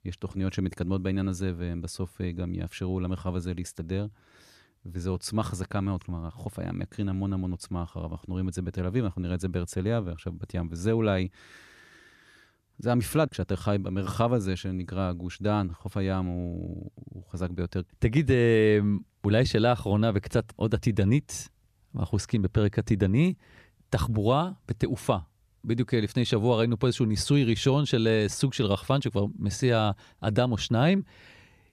יש תוכניות שמתקדמות בעניין הזה, והן בסוף גם יאפשרו למרחב הזה להסתדר. וזו עוצמה חזקה מאוד, כלומר, החוף הים יקרין המון המון עוצמה אחריו. אנחנו רואים את זה בתל אביב, אנחנו נראה את זה בהרצליה, ועכשיו בת ים, וזה אולי... זה המפלג, כשאתה חי במרחב הזה שנקרא גוש דן, חוף הים הוא... הוא חזק ביותר. תגיד, אולי שאלה אחרונה וקצת עוד עתידנית, אנחנו עוסקים בפרק עתידני, תחבורה ותעופה. בדיוק לפני שבוע ראינו פה איזשהו ניסוי ראשון של סוג של רחפן, שכבר מסיע אדם או שניים.